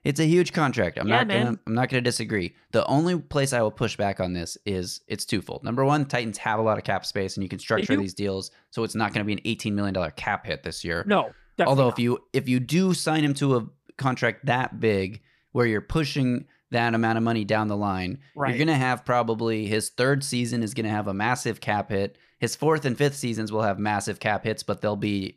It's a huge contract. I'm yeah, not gonna, I'm not going to disagree. The only place I will push back on this is it's twofold. Number one, Titans have a lot of cap space and you can structure these deals so it's not going to be an 18 million dollar cap hit this year. No. Although not. if you if you do sign him to a contract that big where you're pushing that amount of money down the line, right. you're going to have probably his third season is going to have a massive cap hit. His fourth and fifth seasons will have massive cap hits, but they'll be